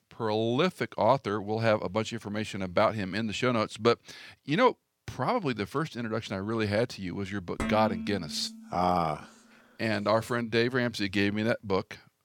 prolific author. We'll have a bunch of information about him in the show notes. But you know, probably the first introduction I really had to you was your book, God and Guinness. Ah. And our friend Dave Ramsey gave me that book.